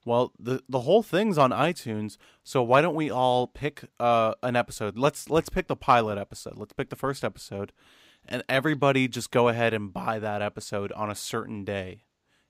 Well, the the whole thing's on iTunes, so why don't we all pick uh, an episode? Let's let's pick the pilot episode. Let's pick the first episode, and everybody just go ahead and buy that episode on a certain day.